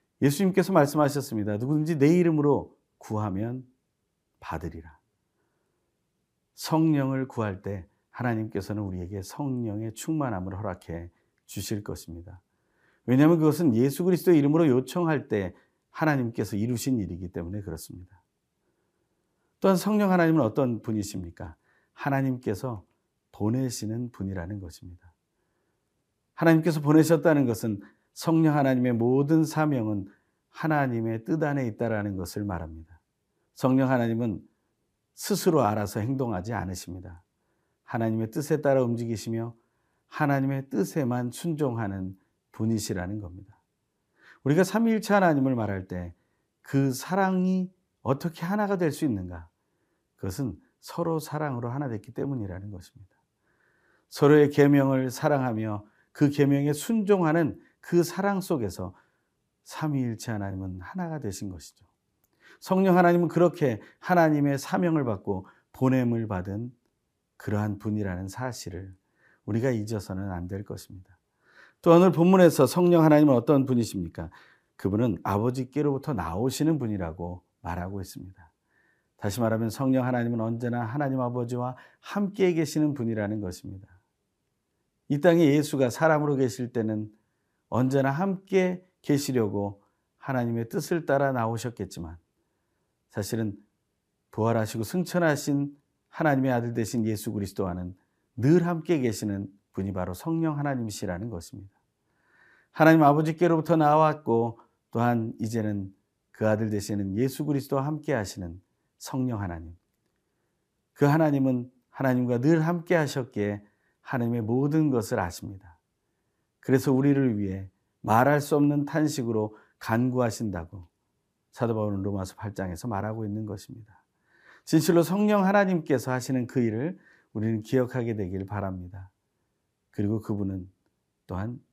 예수님께서 말씀하셨습니다. 누구든지 내 이름으로 구하면 받으리라. 성령을 구할 때. 하나님께서는 우리에게 성령의 충만함을 허락해 주실 것입니다. 왜냐하면 그것은 예수 그리스도의 이름으로 요청할 때 하나님께서 이루신 일이기 때문에 그렇습니다. 또한 성령 하나님은 어떤 분이십니까? 하나님께서 보내시는 분이라는 것입니다. 하나님께서 보내셨다는 것은 성령 하나님의 모든 사명은 하나님의 뜻 안에 있다라는 것을 말합니다. 성령 하나님은 스스로 알아서 행동하지 않으십니다. 하나님의 뜻에 따라 움직이시며 하나님의 뜻에만 순종하는 분이시라는 겁니다. 우리가 삼위일체 하나님을 말할 때그 사랑이 어떻게 하나가 될수 있는가? 그것은 서로 사랑으로 하나 됐기 때문이라는 것입니다. 서로의 계명을 사랑하며 그 계명에 순종하는 그 사랑 속에서 삼위일체 하나님은 하나가 되신 것이죠. 성령 하나님은 그렇게 하나님의 사명을 받고 보내음을 받은 그러한 분이라는 사실을 우리가 잊어서는 안될 것입니다. 또 오늘 본문에서 성령 하나님은 어떤 분이십니까? 그분은 아버지께로부터 나오시는 분이라고 말하고 있습니다. 다시 말하면 성령 하나님은 언제나 하나님 아버지와 함께 계시는 분이라는 것입니다. 이 땅에 예수가 사람으로 계실 때는 언제나 함께 계시려고 하나님의 뜻을 따라 나오셨겠지만 사실은 부활하시고 승천하신 하나님의 아들 되신 예수 그리스도와는 늘 함께 계시는 분이 바로 성령 하나님이시라는 것입니다. 하나님 아버지께로부터 나 왔고 또한 이제는 그 아들 되시는 예수 그리스도와 함께 하시는 성령 하나님. 그 하나님은 하나님과 늘 함께 하셨기에 하나님의 모든 것을 아십니다. 그래서 우리를 위해 말할 수 없는 탄식으로 간구하신다고 사도 바울은 로마서 8장에서 말하고 있는 것입니다. 진실로 성령 하나님께서 하시는 그 일을 우리는 기억하게 되길 바랍니다. 그리고 그분은 또한